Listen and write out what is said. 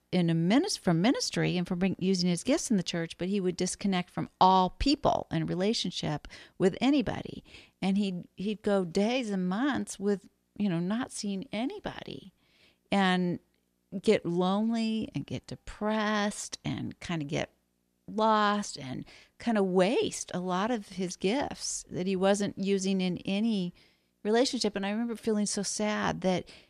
in a from ministry and from using his gifts in the church but he would disconnect from all people and relationship with anybody and he'd he'd go days and months with you know not seeing anybody and get lonely and get depressed and kind of get lost and kind of waste a lot of his gifts that he wasn't using in any relationship and i remember feeling so sad that